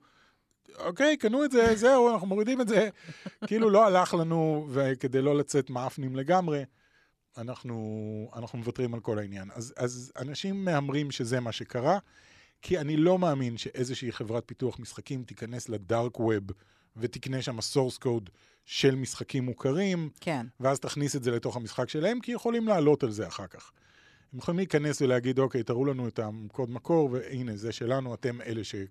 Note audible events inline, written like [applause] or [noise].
אוקיי, okay, קנו את זה, זהו, [laughs] אנחנו מורידים את זה. [laughs] כאילו, לא הלך לנו, וכדי לא לצאת מאפנים לגמרי, אנחנו, אנחנו מוותרים על כל העניין. אז, אז אנשים מהמרים שזה מה שקרה, כי אני לא מאמין שאיזושהי חברת פיתוח משחקים תיכנס לדארק ווב ותקנה שם סורס קוד של משחקים מוכרים, כן. ואז תכניס את זה לתוך המשחק שלהם, כי יכולים לעלות על זה אחר כך. הם יכולים להיכנס ולהגיד, אוקיי, okay, תראו לנו את הקוד מקור, והנה, זה שלנו, אתם אלה